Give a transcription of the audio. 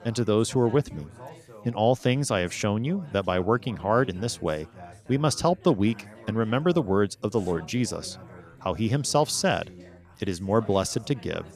and to those who were with me. In all things I have shown you that by working hard in this way, we must help the weak and remember the words of the Lord Jesus, how he himself said, It is more blessed to give